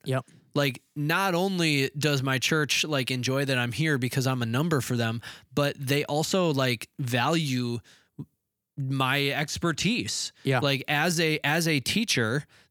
Yep. Like not only does my church like enjoy that I'm here because I'm a number for them, but they also like value my expertise, yeah. Like as a as a teacher,